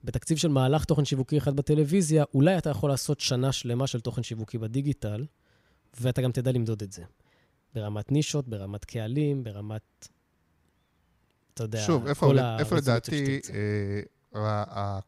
בתקציב של מהלך תוכן שיווקי אחד בטלוויזיה, אולי אתה יכול לעשות שנה שלמה, שלמה של תוכן שיווקי בדיגיטל. ואתה גם תדע למדוד את זה. ברמת נישות, ברמת קהלים, ברמת, אתה שוב, יודע, אפשר כל ה... שוב, איפה לדעתי